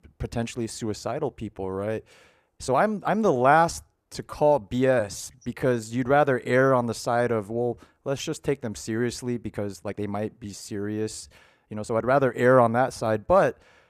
potentially suicidal people right so i'm i'm the last to call it bs because you'd rather err on the side of well let's just take them seriously because like they might be serious you know so i'd rather err on that side but